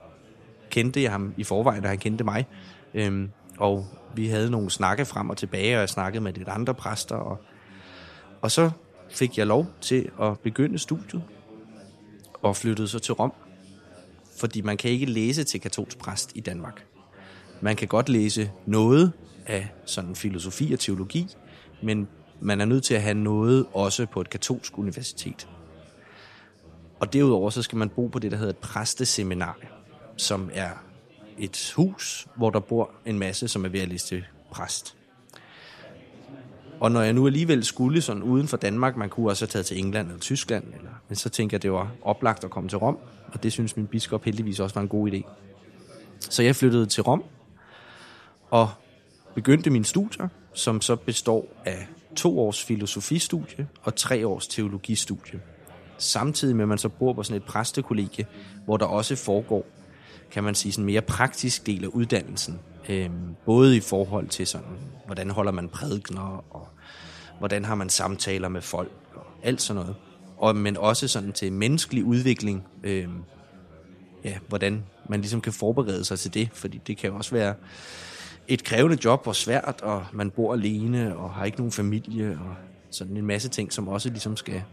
kendte jeg ham i forvejen, da han kendte mig. Øhm, og vi havde nogle snakke frem og tilbage, og jeg snakkede med lidt andre præster, og, og, så fik jeg lov til at begynde studiet, og flyttede så til Rom, fordi man kan ikke læse til katolsk præst i Danmark. Man kan godt læse noget af sådan filosofi og teologi, men man er nødt til at have noget også på et katolsk universitet. Og derudover så skal man bo på det, der hedder et præsteseminarie, som er et hus, hvor der bor en masse, som er ved at til præst. Og når jeg nu alligevel skulle sådan uden for Danmark, man kunne også have taget til England eller Tyskland, eller, men så tænker jeg, at det var oplagt at komme til Rom, og det synes min biskop heldigvis også var en god idé. Så jeg flyttede til Rom og begyndte min studie, som så består af to års filosofistudie og tre års teologistudie. Samtidig med, at man så bor på sådan et præstekollegie, hvor der også foregår kan man sige sådan en mere praktisk del af uddannelsen, øhm, både i forhold til sådan hvordan holder man prædikner og hvordan har man samtaler med folk og alt sådan noget og men også sådan til menneskelig udvikling, øhm, ja hvordan man ligesom kan forberede sig til det, fordi det kan jo også være et krævende job hvor svært og man bor alene og har ikke nogen familie og sådan en masse ting som også ligesom skal